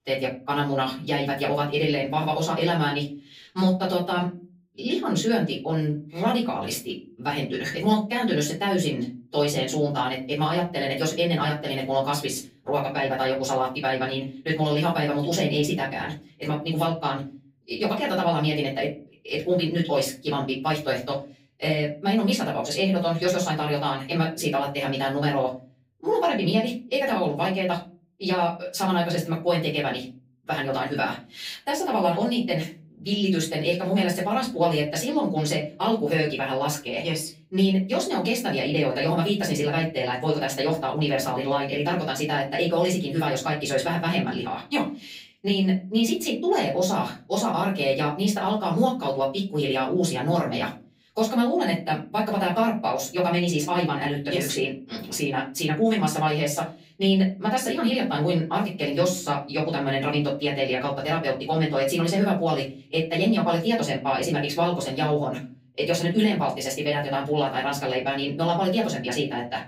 ja kananmuna jäivät ja ovat edelleen vahva osa elämääni, mutta tota, lihan syönti on radikaalisti vähentynyt. Mulla on kääntynyt se täysin toiseen suuntaan, että et mä ajattelen, että jos ennen ajattelin, että mulla on kasvisruokapäivä tai joku salaattipäivä, niin nyt mulla on lihapäivä, mutta usein ei sitäkään. Että mä niin valkkaan joka kerta tavallaan mietin, että et, et kumpi nyt olisi kivampi vaihtoehto. E, mä en ole missään tapauksessa ehdoton. Jos jossain tarjotaan, en mä siitä ala tehdä mitään numeroa. Mulla on parempi mieli, eikä tämä ole ollut vaikeaa. Ja samanaikaisesti mä koen tekeväni vähän jotain hyvää. Tässä tavallaan on niiden villitysten ehkä mun mielestä se paras puoli, että silloin kun se alkuhöyki vähän laskee, yes. niin jos ne on kestäviä ideoita, johon mä viittasin sillä väitteellä, että voiko tästä johtaa universaalin lain, eli tarkoitan sitä, että eikö olisikin hyvä, jos kaikki söisi vähän vähemmän lihaa, ja. niin, niin sitten siitä tulee osa, osa arkea ja niistä alkaa muokkautua pikkuhiljaa uusia normeja, koska mä luulen, että Vaikkapa tämä karppaus, joka meni siis aivan älyttömyyksiin yes. siinä, siinä kuumimmassa vaiheessa, niin mä tässä ihan hiljattain luin artikkelin, jossa joku tämmöinen ravintotieteilijä kautta terapeutti kommentoi, että siinä oli se hyvä puoli, että jengi on paljon tietoisempaa esimerkiksi valkoisen jauhon, että jos sä nyt ylempalttisesti vedät jotain pullaa tai ranskanleipää, niin me ollaan paljon tietoisempia siitä, että,